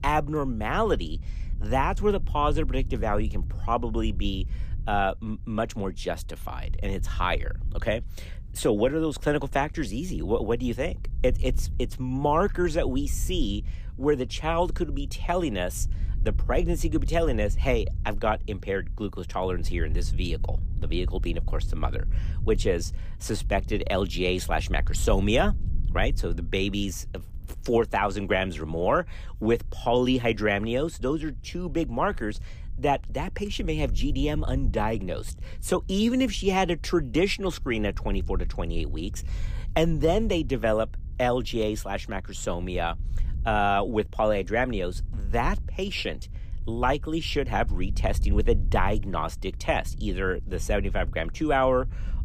abnormality that's where the positive predictive value can probably be uh, m- much more justified and it's higher okay so, what are those clinical factors? Easy. What, what do you think? It, it's it's markers that we see where the child could be telling us, the pregnancy could be telling us, "Hey, I've got impaired glucose tolerance here in this vehicle." The vehicle being, of course, the mother, which is suspected LGA slash macrosomia, right? So, the baby's four thousand grams or more with polyhydramnios. Those are two big markers. That that patient may have GDM undiagnosed. So even if she had a traditional screen at 24 to 28 weeks, and then they develop LGA slash macrosomia uh, with polyhydramnios, that patient likely should have retesting with a diagnostic test, either the 75 gram two hour,